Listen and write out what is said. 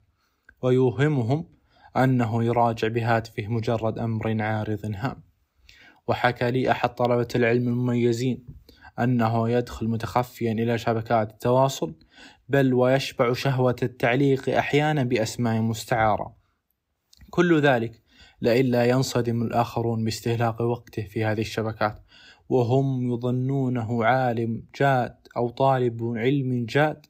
ويوهمهم انه يراجع بهاتفه مجرد امر عارض هام وحكى لي احد طلبة العلم المميزين انه يدخل متخفيا الى شبكات التواصل بل ويشبع شهوة التعليق احيانا باسماء مستعارة كل ذلك لئلا ينصدم الاخرون باستهلاك وقته في هذه الشبكات وهم يظنونه عالم جاد او طالب علم جاد